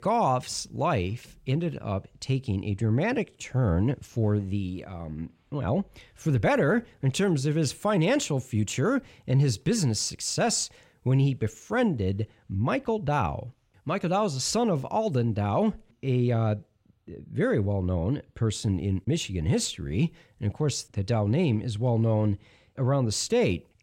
life ended up taking a dramatic turn for the um, well for the better in terms of his financial future and his business success when he befriended michael dow michael dow is the son of alden dow a uh, very well known person in michigan history and of course the dow name is well known around the state